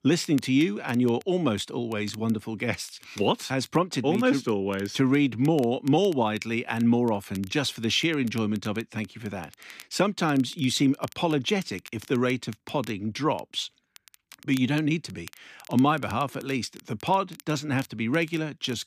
Listening to you and your almost always wonderful guests... What? ...has prompted almost me... Almost always. ...to read more, more widely and more often. Just for the sheer enjoyment of it, thank you for that. Sometimes you seem apologetic if the rate of podding drops... But you don't need to be. On my behalf, at least, the pod doesn't have to be regular, just